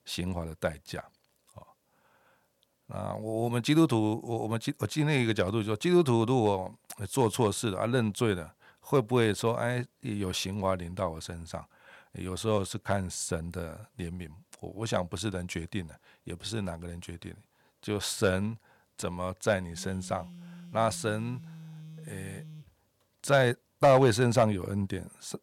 刑法的代价。啊，我我们基督徒，我我们基，我记那个一个角度就说，基督徒如果做错事了，啊、认罪了，会不会说，哎，有刑罚临到我身上？有时候是看神的怜悯，我我想不是人决定的，也不是哪个人决定，就神怎么在你身上。那神，诶、欸，在大卫身上有恩典，